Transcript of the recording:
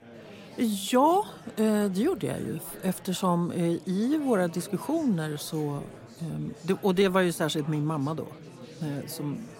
Ja, det gjorde jag ju. Eftersom i våra diskussioner så... Och det var ju särskilt min mamma då som